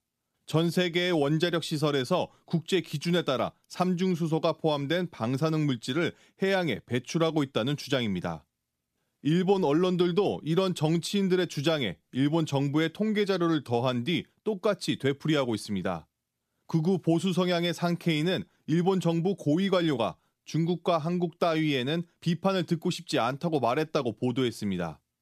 전 세계의 원자력 시설에서 국제 기준에 따라 삼중수소가 포함된 방사능 물질을 해양에 배출하고 있다는 주장입니다. 일본 언론들도 이런 정치인들의 주장에 일본 정부의 통계자료를 더한 뒤 똑같이 되풀이하고 있습니다. 극우 보수 성향의 산케인은 일본 정부 고위관료가 중국과 한국 따위에는 비판을 듣고 싶지 않다고 말했다고 보도했습니다.